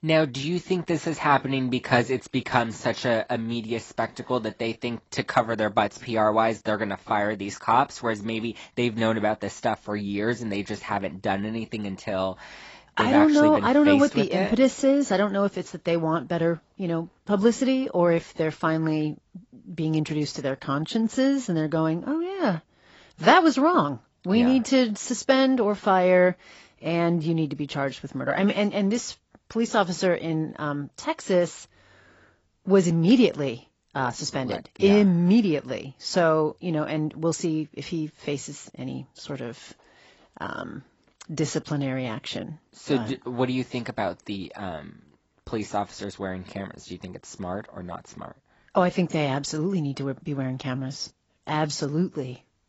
Now, do you think this is happening because it's become such a, a media spectacle that they think to cover their butts, PR wise, they're going to fire these cops? Whereas maybe they've known about this stuff for years and they just haven't done anything until they've actually. I don't actually know. Been I don't know what the it? impetus is. I don't know if it's that they want better, you know, publicity, or if they're finally being introduced to their consciences and they're going, "Oh yeah, that was wrong. We yeah. need to suspend or fire." And you need to be charged with murder i mean, and and this police officer in um, Texas was immediately uh, suspended Let, yeah. immediately, so you know, and we'll see if he faces any sort of um, disciplinary action so uh, do, what do you think about the um, police officers wearing cameras? Do you think it's smart or not smart? Oh, I think they absolutely need to be wearing cameras absolutely